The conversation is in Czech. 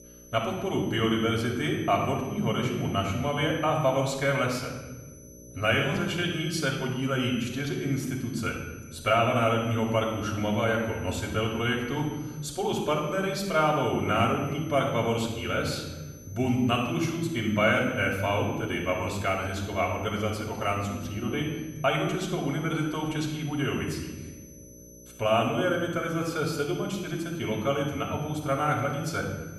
na podporu biodiverzity a vodního režimu na Šumavě a v Bavorském lese. Na jeho řešení se podílejí čtyři instituce. Zpráva Národního parku Šumava jako nositel projektu spolu s partnery Správou Národní park Bavorský les, Bund Naturschutz in Bayern e.V., tedy Bavorská nezisková organizace ochránců přírody, a jeho Českou univerzitou v Českých Budějovicích. V plánu je revitalizace 47 lokalit na obou stranách hranice,